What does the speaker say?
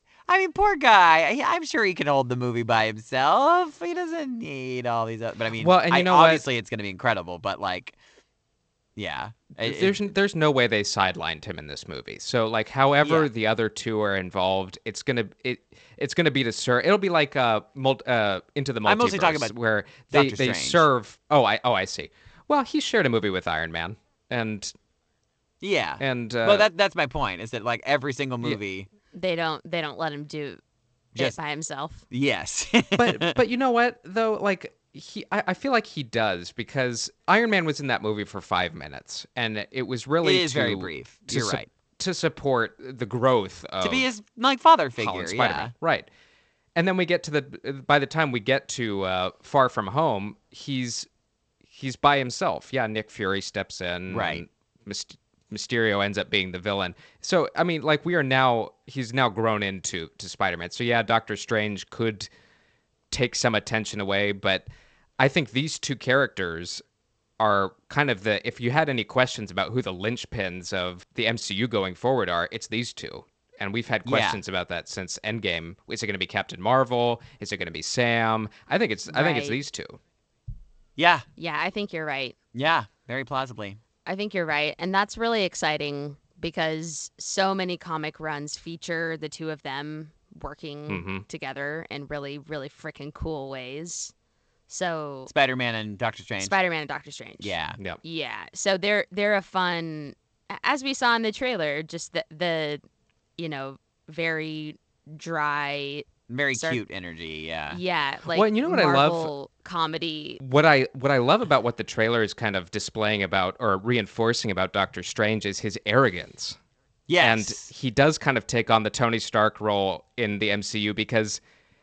I mean, poor guy. I, I'm sure he can hold the movie by himself. He doesn't need all these. Other, but I mean, well, I, know obviously, what? it's going to be incredible. But like, yeah, it, there's it, there's no way they sidelined him in this movie. So like, however yeah. the other two are involved, it's gonna it, it's gonna be to serve. It'll be like uh, mul- uh into the multiverse. I'm mostly talking about where they Dr. they Strange. serve. Oh, I oh I see. Well, he shared a movie with Iron Man, and yeah, and uh, well, that that's my point. Is that like every single movie. Yeah. They don't. They don't let him do just by himself. Yes, but but you know what though? Like he, I, I feel like he does because Iron Man was in that movie for five minutes, and it was really it is to, very brief. You're to, right. to support the growth of to be his like father figure, yeah. right? And then we get to the by the time we get to uh, Far From Home, he's he's by himself. Yeah, Nick Fury steps in, right? mysterio ends up being the villain so i mean like we are now he's now grown into to spider-man so yeah doctor strange could take some attention away but i think these two characters are kind of the if you had any questions about who the linchpins of the mcu going forward are it's these two and we've had questions yeah. about that since endgame is it going to be captain marvel is it going to be sam i think it's right. i think it's these two yeah yeah i think you're right yeah very plausibly I think you're right. And that's really exciting because so many comic runs feature the two of them working Mm -hmm. together in really, really freaking cool ways. So Spider Man and Doctor Strange. Spider Man and Doctor Strange. Yeah. Yeah. Yeah. So they're they're a fun as we saw in the trailer, just the the, you know, very dry. Very Certain... cute energy, yeah. Yeah. like well, you know what Marvel I love comedy. What I what I love about what the trailer is kind of displaying about or reinforcing about Doctor Strange is his arrogance. Yes. And he does kind of take on the Tony Stark role in the MCU because